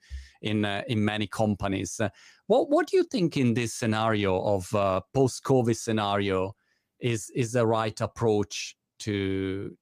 in uh, in many companies. Uh, what what do you think in this scenario of uh, post COVID scenario? Is is the right approach to